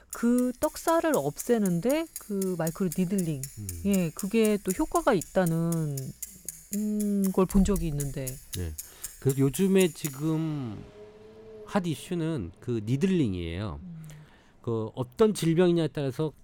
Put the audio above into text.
그 떡살을 없애는데 그 마이크로 니들링 음. 예 그게 또 효과가 있다는 걸본 적이 있는데 예. 그래서 요즘에 지금 핫 이슈는 그 니들링이에요. 음. 그 어떤 질병이냐에 따라서